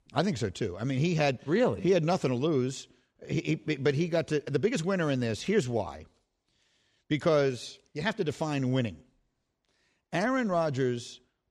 I think so too. I mean, he had really, he had nothing to lose, he, but he got to the biggest winner in this. Here's why, because. You have to define winning. Aaron Rodgers